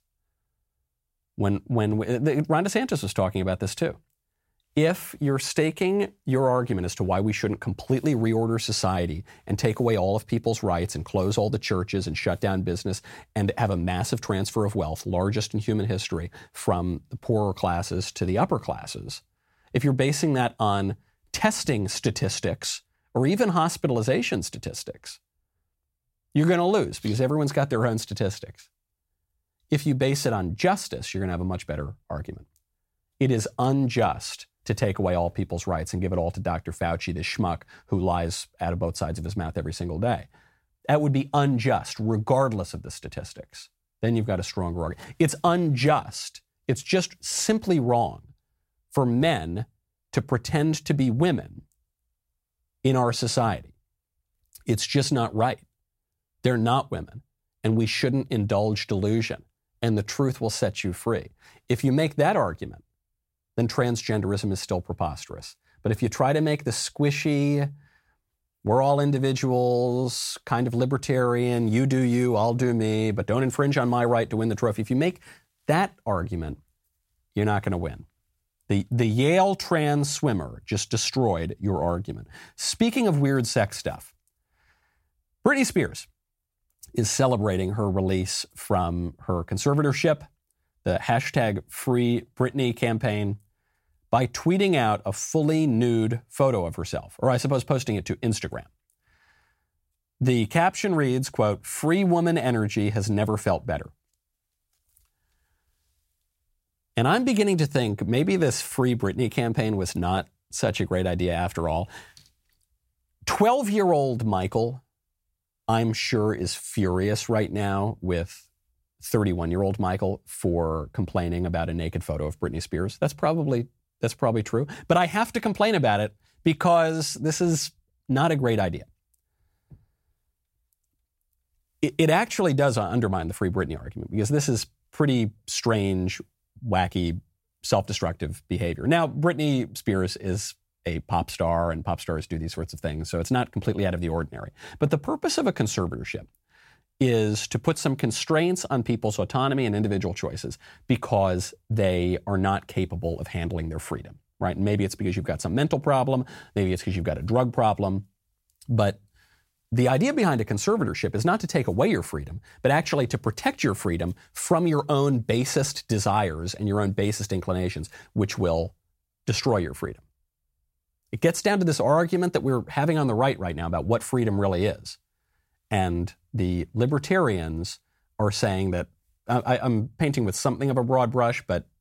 when when ronda santos was talking about this too if you're staking your argument as to why we shouldn't completely reorder society and take away all of people's rights and close all the churches and shut down business and have a massive transfer of wealth largest in human history from the poorer classes to the upper classes if you're basing that on Testing statistics or even hospitalization statistics, you're going to lose because everyone's got their own statistics. If you base it on justice, you're going to have a much better argument. It is unjust to take away all people's rights and give it all to Dr. Fauci, the schmuck who lies out of both sides of his mouth every single day. That would be unjust, regardless of the statistics. Then you've got a stronger argument. It's unjust. It's just simply wrong for men. To pretend to be women in our society. It's just not right. They're not women, and we shouldn't indulge delusion, and the truth will set you free. If you make that argument, then transgenderism is still preposterous. But if you try to make the squishy, we're all individuals, kind of libertarian, you do you, I'll do me, but don't infringe on my right to win the trophy. If you make that argument, you're not going to win. The, the Yale trans swimmer just destroyed your argument. Speaking of weird sex stuff, Britney Spears is celebrating her release from her conservatorship, the hashtag free Britney campaign, by tweeting out a fully nude photo of herself, or I suppose posting it to Instagram. The caption reads, quote, free woman energy has never felt better. And I'm beginning to think maybe this Free Britney campaign was not such a great idea after all. 12 year old Michael, I'm sure, is furious right now with 31 year old Michael for complaining about a naked photo of Britney Spears. That's probably, that's probably true. But I have to complain about it because this is not a great idea. It, it actually does undermine the Free Britney argument because this is pretty strange wacky self-destructive behavior. Now, Britney Spears is a pop star and pop stars do these sorts of things, so it's not completely out of the ordinary. But the purpose of a conservatorship is to put some constraints on people's autonomy and individual choices because they are not capable of handling their freedom, right? And maybe it's because you've got some mental problem, maybe it's because you've got a drug problem, but the idea behind a conservatorship is not to take away your freedom, but actually to protect your freedom from your own basest desires and your own basest inclinations, which will destroy your freedom. It gets down to this argument that we're having on the right right now about what freedom really is. And the libertarians are saying that I, I'm painting with something of a broad brush, but